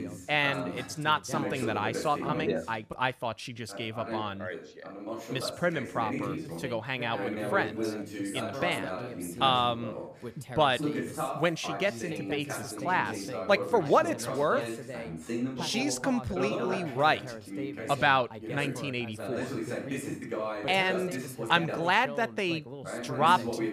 and it's not something that I saw coming. I I thought she just gave up on Miss Prim and Proper to go hang out with her friends in the band. Um, but when she gets into Bates's class, like for what it's worth, she's completely right about 1984. And I'm glad that they dropped